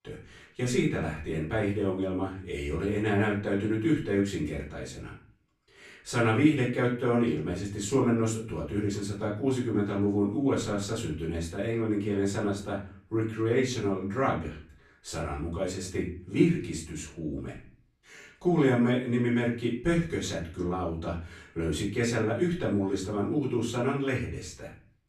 ja siitä lähtien päihdeongelma ei ole enää näyttäytynyt yhtä yksinkertaisena. Sana viihdekäyttö on ilmeisesti suomennos 1960-luvun USAssa syntyneestä englanninkielen sanasta recreational drug, sananmukaisesti virkistyshuume. Kuulijamme nimimerkki Pöhkösätkylauta löysi kesällä yhtä mullistavan uutuussanan lehdestä.